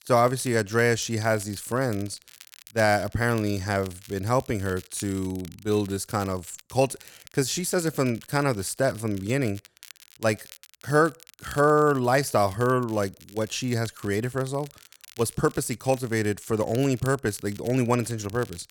So obviously, Adrea, she has these friends that apparently have been helping her to build this kind of cult, because she says it from kind of the step from the beginning, like her her lifestyle, her like what she has created for herself was purposely cultivated for the only purpose, like the only one intentional purpose.